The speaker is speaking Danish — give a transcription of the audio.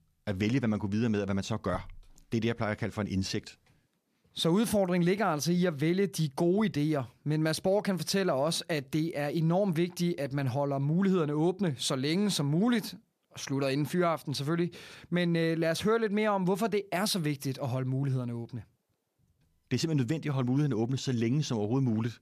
at vælge, hvad man går videre med, og hvad man så gør, det er det, jeg plejer at kalde for en indsigt. Så udfordringen ligger altså i at vælge de gode idéer. Men Mads Borg kan fortælle også, at det er enormt vigtigt, at man holder mulighederne åbne så længe som muligt. Og slutter inden fyreaften, selvfølgelig. Men øh, lad os høre lidt mere om, hvorfor det er så vigtigt at holde mulighederne åbne. Det er simpelthen nødvendigt at holde mulighederne åbne så længe som overhovedet muligt.